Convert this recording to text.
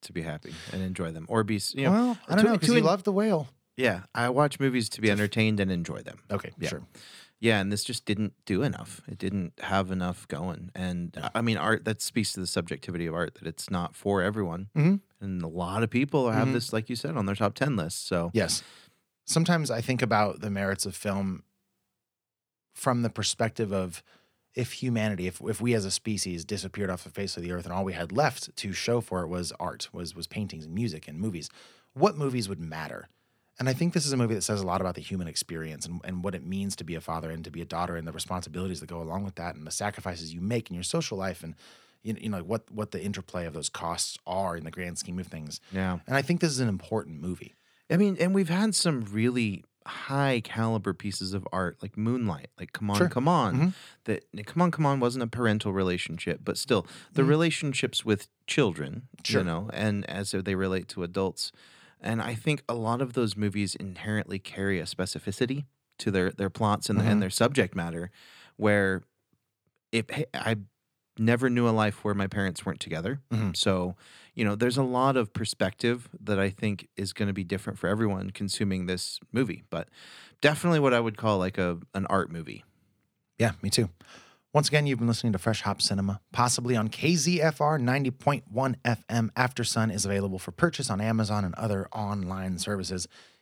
to be happy and enjoy them, or be you know. Well, I don't to, know because you in, love the whale. Yeah, I watch movies to be entertained and enjoy them. Okay, yeah. sure. Yeah, and this just didn't do enough. It didn't have enough going, and yeah. I mean art that speaks to the subjectivity of art that it's not for everyone, mm-hmm. and a lot of people have mm-hmm. this, like you said, on their top ten list. So yes, sometimes I think about the merits of film from the perspective of if humanity if, if we as a species disappeared off the face of the earth and all we had left to show for it was art was was paintings and music and movies what movies would matter and i think this is a movie that says a lot about the human experience and, and what it means to be a father and to be a daughter and the responsibilities that go along with that and the sacrifices you make in your social life and you know what what the interplay of those costs are in the grand scheme of things yeah and i think this is an important movie i mean and we've had some really High caliber pieces of art like Moonlight, like come on, sure. come on, mm-hmm. that come on, come on wasn't a parental relationship, but still the mm. relationships with children, sure. you know, and as they relate to adults, and I think a lot of those movies inherently carry a specificity to their their plots and, mm-hmm. and their subject matter, where if hey, I. Never knew a life where my parents weren't together. Mm-hmm. So, you know, there's a lot of perspective that I think is going to be different for everyone consuming this movie. But definitely what I would call like a, an art movie. Yeah, me too. Once again, you've been listening to Fresh Hop Cinema, possibly on KZFR 90.1 FM After Sun is available for purchase on Amazon and other online services.